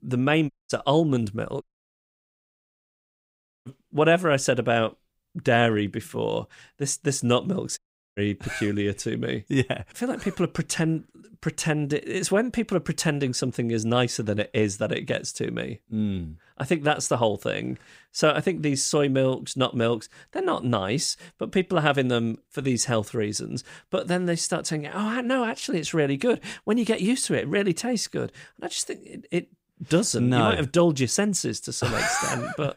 the main bits are almond milk for whatever i said about Dairy before this. This nut milk seems very peculiar to me. yeah, I feel like people are pretend pretending. It, it's when people are pretending something is nicer than it is that it gets to me. Mm. I think that's the whole thing. So I think these soy milks, nut milks, they're not nice, but people are having them for these health reasons. But then they start saying, "Oh no, actually, it's really good." When you get used to it, it really tastes good. And I just think it, it doesn't. No. You might have dulled your senses to some extent, but.